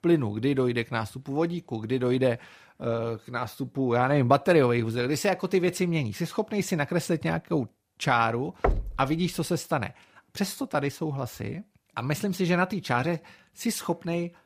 plynu, kdy dojde k nástupu vodíku, kdy dojde uh, k nástupu, já nevím, bateriových kdy se jako ty věci mění. Jsi schopný si nakreslit nějakou čáru a vidíš, co se stane. Přesto tady jsou hlasy a myslím si, že na té čáře si schopný